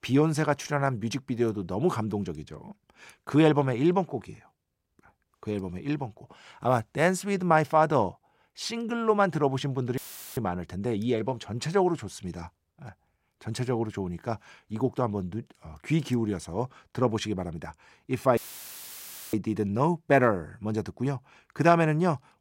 비욘세가 출연한 뮤직비디오도 너무 감동적이죠? 그 앨범의 1번 곡이에요. 그 앨범의 1번 곡. 아마 Dance with my father. 싱글로만 들어보신 분들이 많을 텐데, 이 앨범 전체적으로 좋습니다. 전체적으로 좋으니까 이 곡도 한번 귀 기울여서 들어보시기 바랍니다. If I didn't know better 먼저 듣고요. 그 다음에는요,